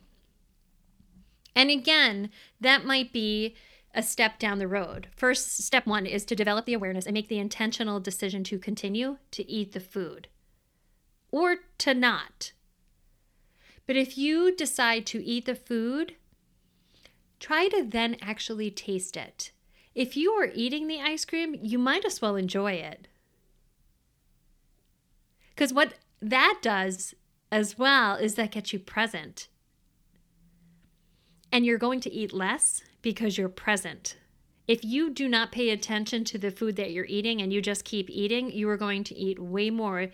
And again, that might be a step down the road. First, step one is to develop the awareness and make the intentional decision to continue to eat the food or to not. But if you decide to eat the food, try to then actually taste it. If you are eating the ice cream, you might as well enjoy it. Because what that does as well is that gets you present. And you're going to eat less because you're present. If you do not pay attention to the food that you're eating and you just keep eating, you are going to eat way more